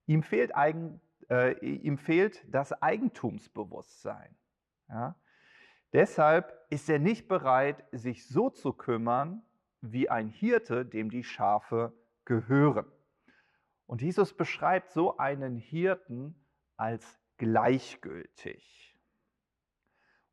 Ihm fehlt, Eigen, äh, ihm fehlt das Eigentumsbewusstsein. Ja? Deshalb ist er nicht bereit, sich so zu kümmern wie ein Hirte, dem die Schafe gehören. Und Jesus beschreibt so einen Hirten als gleichgültig.